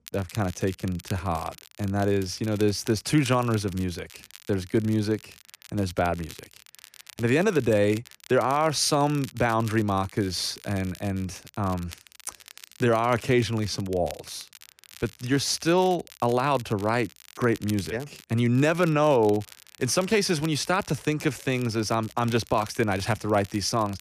I've kind of taken to heart and that is you know there's there's two genres of music there's good music. And there's bad music, and at the end of the day, there are some boundary markers, and and um, there are occasionally some walls, but you're still allowed to write great music. Yeah. And you never know. In some cases, when you start to think of things as I'm, I'm just boxed in, I just have to write these songs,